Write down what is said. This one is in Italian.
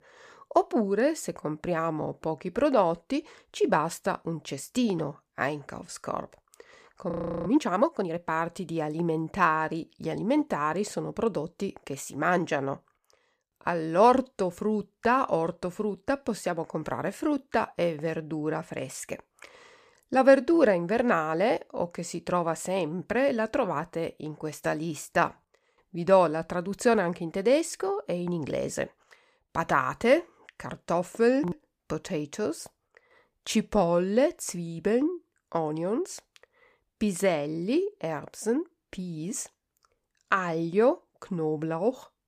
Oppure, se compriamo pochi prodotti, ci basta un cestino, einkaufskorb. Cominciamo con i reparti di alimentari. Gli alimentari sono prodotti che si mangiano. All'orto All'ortofrutta, ortofrutta, possiamo comprare frutta e verdura fresche. La verdura invernale, o che si trova sempre, la trovate in questa lista. Vi do la traduzione anche in tedesco e in inglese. Patate, cartoffel, potatoes. Cipolle, Zwiebeln, onions. Piselli, Erbsen, peas. Aglio, Knoblauch,